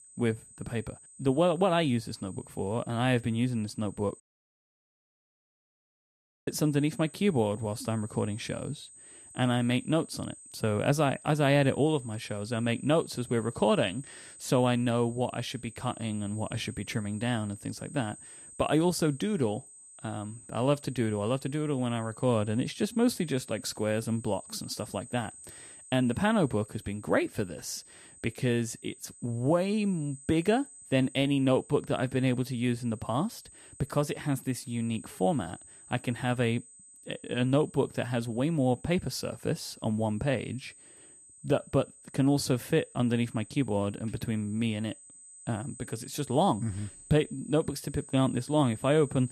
with the paper. The what I use this notebook for, and I have been using this notebook sits underneath my keyboard whilst I'm recording shows. And I make notes on it. So as I as I edit all of my shows, I make notes as we're recording, so I know what I should be cutting and what I should be trimming down and things like that. But I also doodle. Um, I love to doodle. I love to doodle when I record, and it's just mostly just like squares and blocks and stuff like that. And the pano book has been great for this because it's way bigger than any notebook that I've been able to use in the past because it has this unique format. I can have a a notebook that has way more paper surface on one page that but can also fit underneath my keyboard and between me and it um, because it's just long mm-hmm. pa- notebooks typically aren't this long if i open